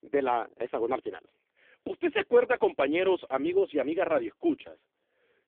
de la hexagonal final. ¿Usted se acuerda, compañeros, amigos y amigas Radio Escuchas?